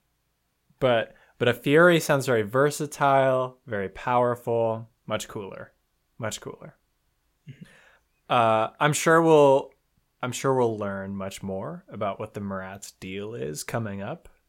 but but a fury sounds very versatile very powerful much cooler much cooler uh, I'm sure we'll I'm sure we'll learn much more about what the Marats deal is coming up